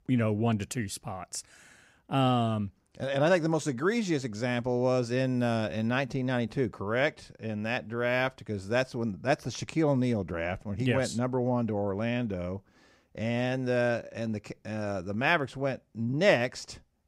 you know, one to two spots. Um, and, and I think the most egregious example was in, uh, in 1992, correct? In that draft, because that's when that's the Shaquille O'Neal draft when he yes. went number one to Orlando and uh, and the uh, the Mavericks went next